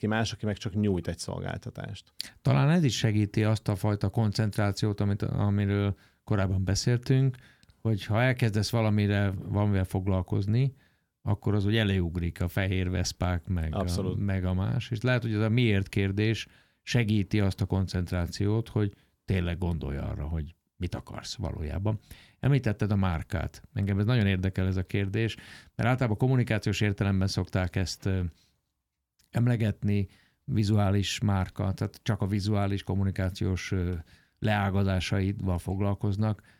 más, aki meg csak nyújt egy szolgáltatást. Talán ez is segíti azt a fajta koncentrációt, amit, amiről korábban beszéltünk, hogy ha elkezdesz valamire, valamivel foglalkozni, akkor az, hogy elejugrik a fehér Veszpák meg a, meg a más, és lehet, hogy ez a miért kérdés segíti azt a koncentrációt, hogy tényleg gondolja arra, hogy mit akarsz valójában. Említetted a márkát. Engem ez nagyon érdekel ez a kérdés, mert általában kommunikációs értelemben szokták ezt emlegetni, vizuális márka, tehát csak a vizuális kommunikációs leágazásaidval foglalkoznak,